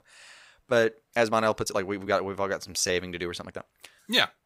But as Monel puts it, like we have got we've all got some saving to do or something like that. Yeah.